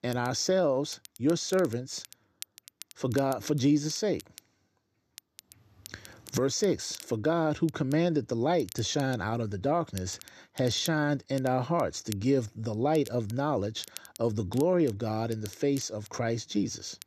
and ourselves your servants for God for Jesus sake Verse 6 For God, who commanded the light to shine out of the darkness, has shined in our hearts to give the light of knowledge of the glory of God in the face of Christ Jesus.